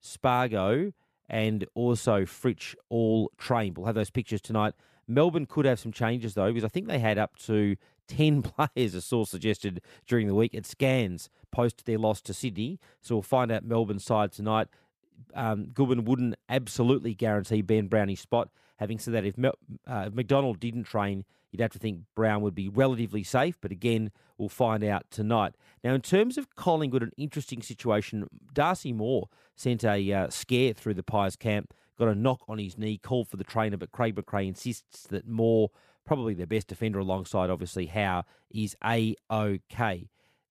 Spargo, and also Fritch all train. We'll have those pictures tonight. Melbourne could have some changes though, because I think they had up to ten players, as source suggested during the week. It scans post their loss to Sydney. So we'll find out Melbourne side tonight um, Goodwin wouldn't absolutely guarantee Ben Brownie's spot, having said that if, uh, if McDonald didn't train, you'd have to think Brown would be relatively safe. But again, we'll find out tonight. Now, in terms of Collingwood, an interesting situation. Darcy Moore sent a uh, scare through the Piers camp, got a knock on his knee, called for the trainer, but Craig McRae insists that Moore, probably their best defender alongside, obviously, Howe, is a OK.